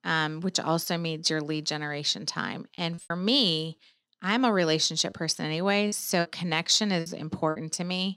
um, which also means your lead generation time. And for me, I'm a relationship person anyways. So connection is important to me.